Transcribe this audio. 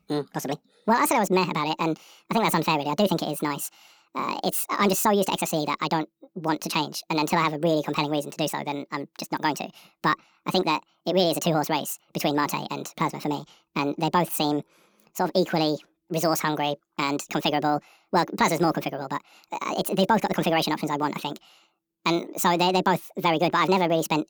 Mm, possibly. Well, I said I was meh about it, and I think that's unfair, really. I do think it is nice. Uh, it's I'm just so used to XFCE that I don't want to change. And until I have a really compelling reason to do so, then I'm just not going to. But I think that it really is a two-horse race between Marte and Plasma for me. And they both seem sort of equally resource hungry and configurable. Well, Plaza is more configurable, but uh, it's, they've both got the configuration options I want, I think. And so they're, they're both very good, but I've never really spent